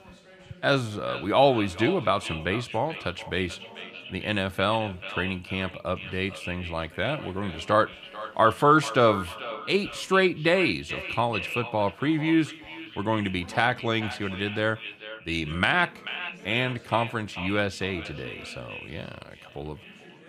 as we always do, about some baseball, touch base, the NFL, training camp updates, things like that. We're going to start our first of eight straight days of college football previews. We're going to be tackling, see what I did there, the MAC and Conference USA today. So, yeah, a couple of